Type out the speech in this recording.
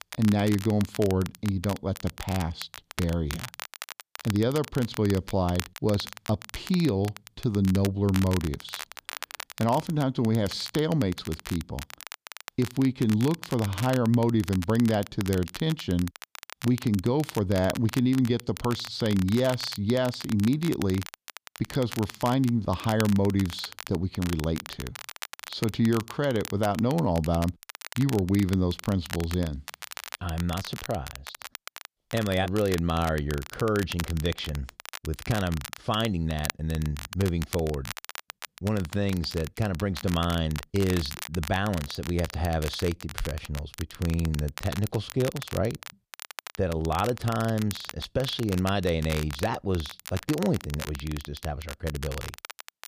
and now you're going forward and you don't let the past bury you. And the other principle you applied was appeal to the nobler motives. And oftentimes, when we have stalemates with people, if we can look for the higher motive and bring that to their attention, we can go for that. We can even get the person saying yes, yes, immediately because we're finding the higher motives that we can relate to. So, to your credit, without knowing all about them, you were weaving those principles in. I'm not surprised. Emily, I really admire your courage and conviction with kind of finding that and then moving forward. One of the things that kind of brings to mind is the balance that we have to have as safety professionals between the technical skills, right? That a lot of times, especially in my day and age, that was like the only thing that was used to establish our credibility